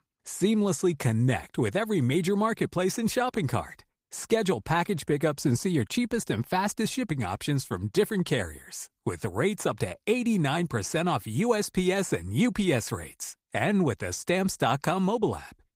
seamlessly connect with every major marketplace and shopping cart. Schedule package pickups and see your cheapest and fastest shipping options from different carriers with rates up to 89% off USPS and UPS rates. And with the stamps.com mobile app,